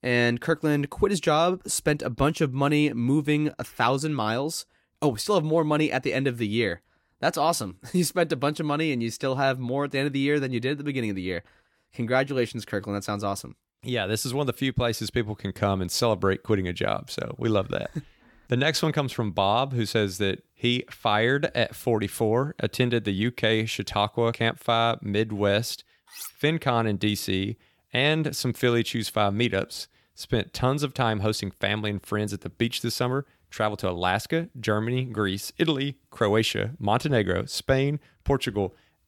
and kirkland quit his job spent a bunch of money moving a thousand miles oh we still have more money at the end of the year that's awesome you spent a bunch of money and you still have more at the end of the year than you did at the beginning of the year congratulations kirkland that sounds awesome yeah this is one of the few places people can come and celebrate quitting a job so we love that the next one comes from bob who says that he fired at 44 attended the uk chautauqua campfire midwest fincon in dc and some philly choose five meetups spent tons of time hosting family and friends at the beach this summer traveled to alaska germany greece italy croatia montenegro spain portugal